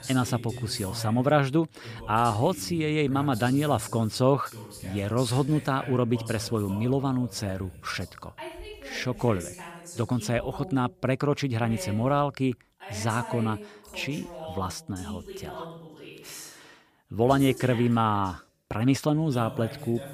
Ena sa pokúsi o samovraždu a hoci je jej mama Daniela v koncoch je rozhodnutá urobiť pre svoju milovanú dcéru všetko, čokoľvek. Dokonca je ochotná prekročiť hranice morálky, zákona či vlastného tela. Volanie krvi má premyslenú zápletku,